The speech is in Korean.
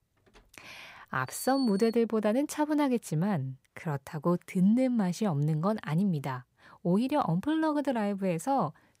앞선 무대들보다는 차분하겠지만 그렇다고 듣는 맛이 없는 건 아닙니다. 오히려 언플러그드 라이브에서